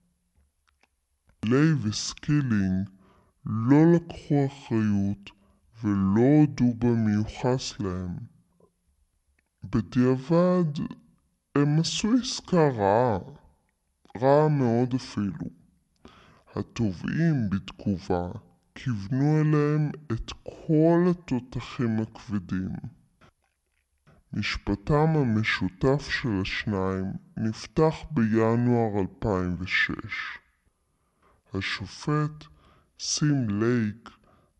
לי וסקילינג לא לקחו אחריות ולא הודו במיוחס להם. בדיעבד, הם עשו עסקה רעה, רעה מאוד אפילו. התובעים, בתגובה, כיוונו אליהם את כל התותחים הכבדים. משפטם המשותף של השניים נפתח בינואר 2006. השופט סים לייק